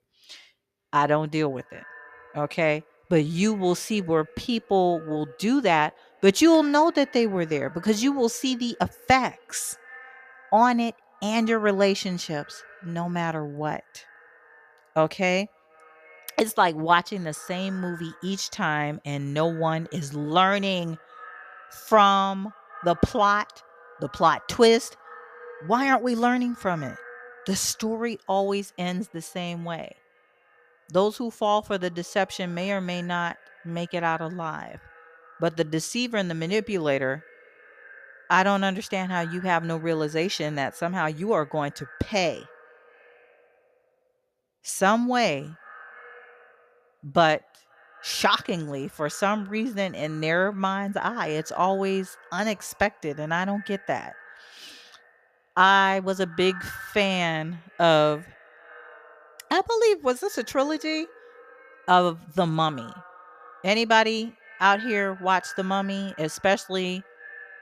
I don't deal with it. Okay. But you will see where people will do that, but you'll know that they were there because you will see the effects. On it and your relationships, no matter what. Okay. It's like watching the same movie each time and no one is learning from the plot, the plot twist. Why aren't we learning from it? The story always ends the same way. Those who fall for the deception may or may not make it out alive, but the deceiver and the manipulator. I don't understand how you have no realization that somehow you are going to pay some way, but shockingly, for some reason in their mind's eye, it's always unexpected. And I don't get that. I was a big fan of, I believe, was this a trilogy of The Mummy? Anybody out here watch The Mummy, especially.